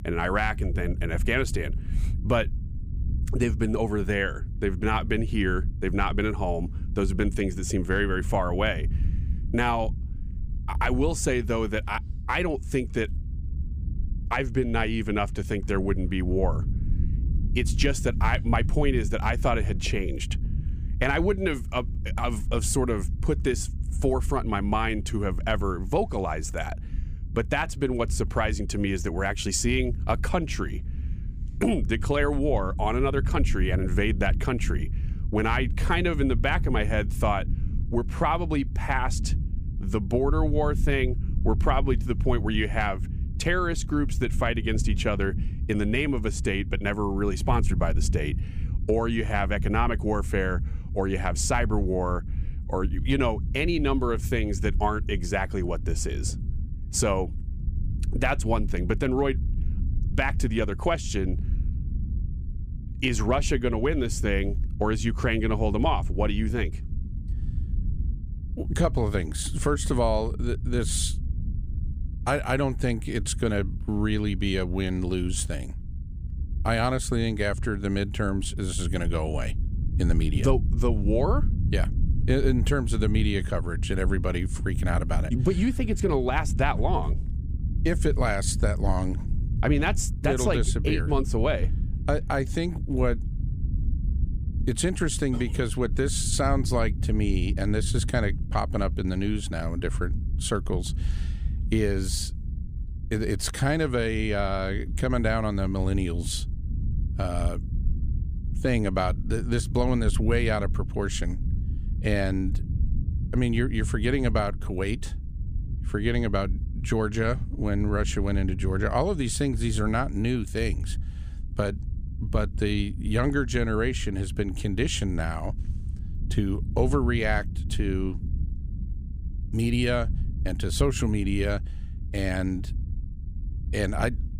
and in Iraq and then and, and Afghanistan, but they've been over there. They've not been here. They've not been at home. Those have been things that seem very, very far away. Now I will say though that I I don't think that I've been naive enough to think there wouldn't be war. It's just that I, my point is that I thought it had changed, and I wouldn't have of uh, sort of put this forefront in my mind to have ever vocalized that. But that's been what's surprising to me is that we're actually seeing a country declare war on another country and invade that country. When I kind of in the back of my head thought we're probably past the border war thing we're probably to the point where you have terrorist groups that fight against each other in the name of a state but never really sponsored by the state or you have economic warfare or you have cyber war or you know any number of things that aren't exactly what this is so that's one thing but then Roy back to the other question is Russia going to win this thing or is Ukraine going to hold them off what do you think a couple of things first of all th- this I, I don't think it's going to really be a win lose thing. I honestly think after the midterms, this is going to go away in the media. the The war, yeah, in, in terms of the media coverage and everybody freaking out about it. But you think it's going to last that long? If it lasts that long, I mean, that's that's like disappear. eight months away. I I think what it's interesting because what this sounds like to me, and this is kind of popping up in the news now in different circles. Mm-hmm. Is it's kind of a uh, coming down on the millennials uh, thing about th- this blowing this way out of proportion, and I mean you're, you're forgetting about Kuwait, forgetting about Georgia when Russia went into Georgia. All of these things these are not new things, but but the younger generation has been conditioned now to overreact to media. And to social media, and and I